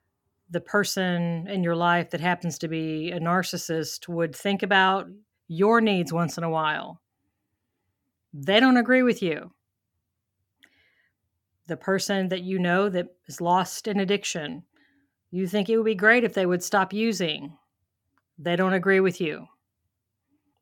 the person in your life that happens to be a narcissist would think about your needs once in a while, they don't agree with you. The person that you know that is lost in addiction, you think it would be great if they would stop using. They don't agree with you.